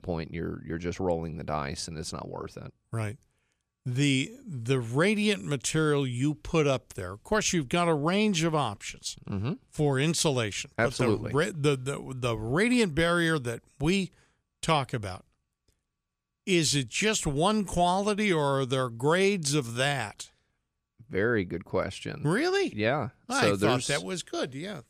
point you're you're just rolling the dice and it's not worth it right the the radiant material you put up there of course you've got a range of options mm-hmm. for insulation absolutely but the, the, the the radiant barrier that we talk about is it just one quality or are there grades of that very good question really yeah well, So I thought that was good yeah